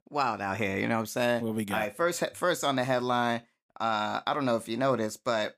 wild out here. You know what I'm saying? Where well, we got All right. first, first on the headline. Uh, I don't know if you noticed, know but